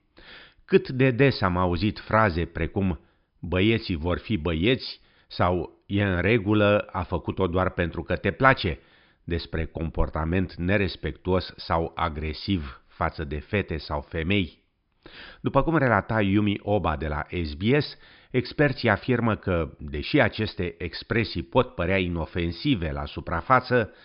Cât de des am auzit fraze precum băieții vor fi băieți sau e în regulă, a făcut-o doar pentru că te place despre comportament nerespectuos sau agresiv față de fete sau femei. După cum relata Yumi Oba de la SBS, experții afirmă că deși aceste expresii pot părea inofensive la suprafață,